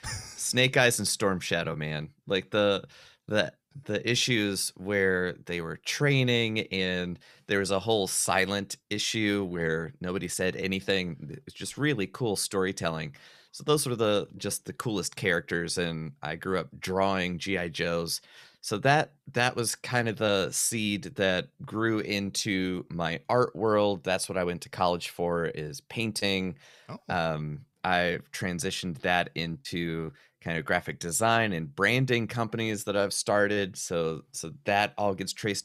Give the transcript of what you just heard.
Snake Eyes and Storm Shadow. Man, like the the the issues where they were training, and there was a whole silent issue where nobody said anything. It's just really cool storytelling. So those were the just the coolest characters, and I grew up drawing GI Joes. So that that was kind of the seed that grew into my art world. That's what I went to college for is painting. Oh. Um I transitioned that into kind of graphic design and branding companies that I've started. So so that all gets